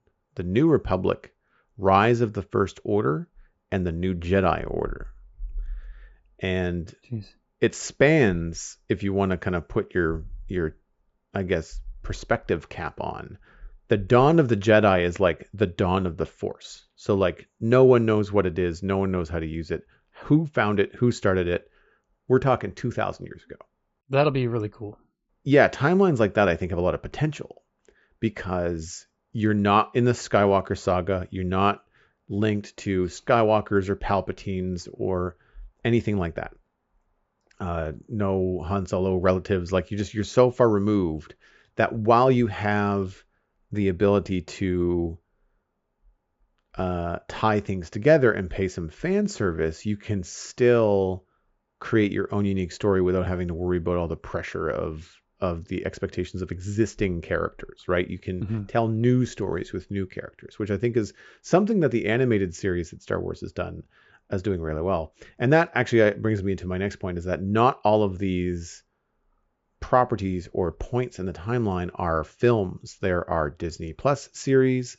the new republic, rise of the first order, and the new jedi order. and Jeez. it spans, if you want to kind of put your, your, i guess, perspective cap on, the dawn of the jedi is like the dawn of the force. so like no one knows what it is, no one knows how to use it, who found it, who started it. we're talking 2,000 years ago. that'll be really cool. Yeah, timelines like that, I think, have a lot of potential because you're not in the Skywalker saga. You're not linked to Skywalkers or Palpatines or anything like that. Uh, no Han Solo relatives. Like you just, you're so far removed that while you have the ability to uh, tie things together and pay some fan service, you can still create your own unique story without having to worry about all the pressure of of the expectations of existing characters, right? You can mm-hmm. tell new stories with new characters, which I think is something that the animated series that Star Wars has done is doing really well. And that actually brings me to my next point, is that not all of these properties or points in the timeline are films. There are Disney plus series.